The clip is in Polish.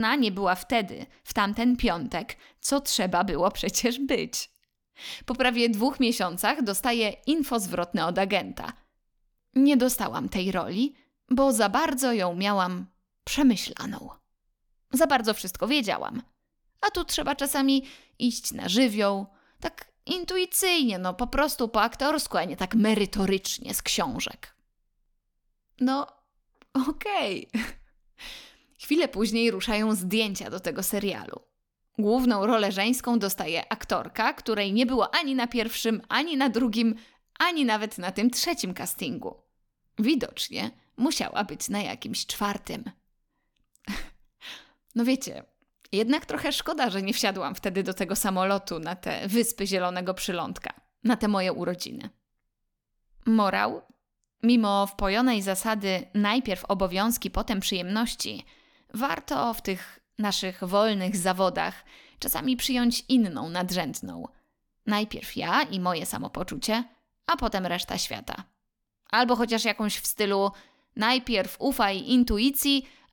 nie była wtedy, w tamten piątek, co trzeba było przecież być. Po prawie dwóch miesiącach dostaję info zwrotne od agenta. Nie dostałam tej roli, bo za bardzo ją miałam przemyślaną. Za bardzo wszystko wiedziałam. A tu trzeba czasami iść na żywioł, tak. Intuicyjnie, no po prostu po aktorsku, a nie tak merytorycznie z książek. No, okej. Okay. Chwile później ruszają zdjęcia do tego serialu. Główną rolę żeńską dostaje aktorka, której nie było ani na pierwszym, ani na drugim, ani nawet na tym trzecim castingu. Widocznie musiała być na jakimś czwartym. No, wiecie, jednak trochę szkoda, że nie wsiadłam wtedy do tego samolotu na te wyspy Zielonego Przylądka, na te moje urodziny. Morał mimo wpojonej zasady najpierw obowiązki, potem przyjemności warto w tych naszych wolnych zawodach czasami przyjąć inną, nadrzędną najpierw ja i moje samopoczucie a potem reszta świata albo chociaż jakąś w stylu najpierw ufaj intuicji,